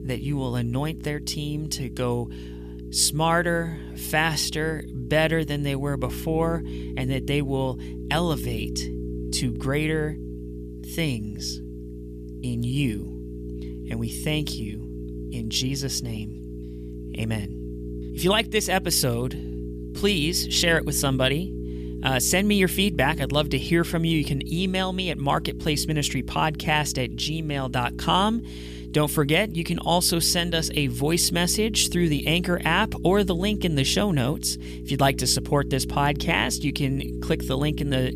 that you will anoint their team to go. Smarter, faster, better than they were before, and that they will elevate to greater things in you. And we thank you in Jesus' name, Amen. If you like this episode, please share it with somebody. Uh, send me your feedback. I'd love to hear from you. You can email me at Marketplace Ministry Podcast at gmail.com. Don't forget, you can also send us a voice message through the Anchor app or the link in the show notes. If you'd like to support this podcast, you can click the link in the